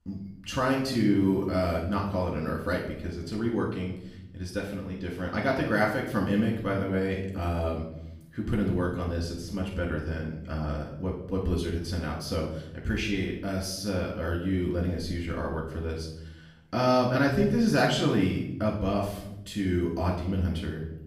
trying to uh not call it a nerf, right? Because it's a reworking. It is definitely different. I got the graphic from Imic, by the way. Um who put in the work on this it's much better than uh, what what blizzard had sent out so i appreciate us uh, or you letting us use your artwork for this um, and i think this is actually a buff to odd demon hunter